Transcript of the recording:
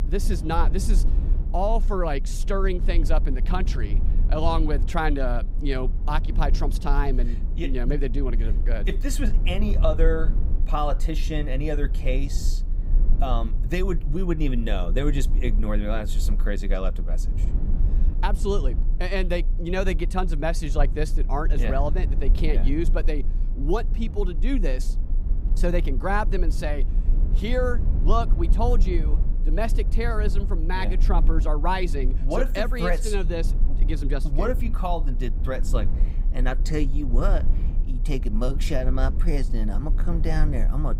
this is not this is all for like stirring things up in the country along with trying to you know occupy trump's time and yeah, you know maybe they do want to get it if this was any other politician any other case um they would we wouldn't even know they would just ignore them that's just some crazy guy left a message Absolutely. And they, you know, they get tons of messages like this that aren't as yeah. relevant that they can't yeah. use, but they want people to do this so they can grab them and say, Here, look, we told you domestic terrorism from MAGA Trumpers yeah. are rising. What so if every instance of this it gives them justice? What if you called and did threats like, And I'll tell you what, you take a mugshot of my president, I'm going to come down there. I'm going